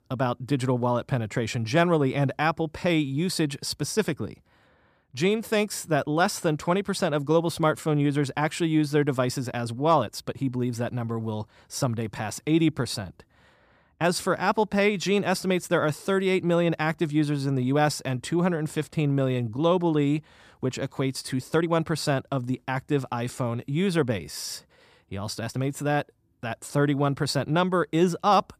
about digital wallet penetration generally and Apple Pay usage specifically. Gene thinks that less than 20% of global smartphone users actually use their devices as wallets, but he believes that number will someday pass 80%. As for Apple Pay, Gene estimates there are 38 million active users in the US and 215 million globally, which equates to 31% of the active iPhone user base. He also estimates that that 31% number is up